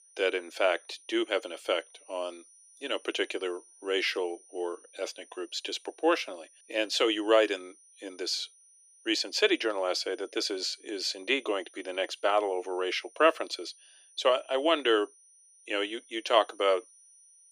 That in fact do have an effect on you know, particular racial or ethnic groups disproportionately. And so you write in, in this recent City Journal essay that this is, is indeed going to be the next battle over racial preferences. So I, I wonder you, know, you, you talk about